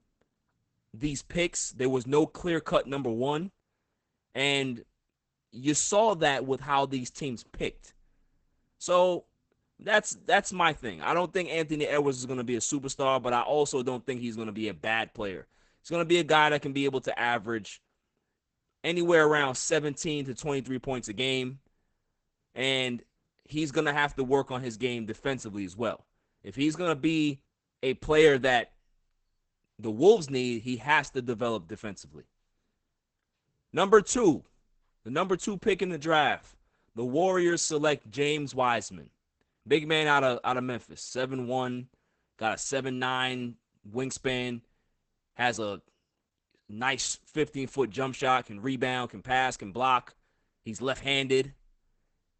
these picks, there was no clear-cut number 1 and you saw that with how these teams picked. So, that's that's my thing. I don't think Anthony Edwards is going to be a superstar, but I also don't think he's going to be a bad player. He's going to be a guy that can be able to average anywhere around 17 to 23 points a game and He's gonna have to work on his game defensively as well. If he's gonna be a player that the Wolves need, he has to develop defensively. Number two, the number two pick in the draft, the Warriors select James Wiseman, big man out of out of Memphis, seven one, got a seven nine wingspan, has a nice fifteen foot jump shot, can rebound, can pass, can block. He's left handed.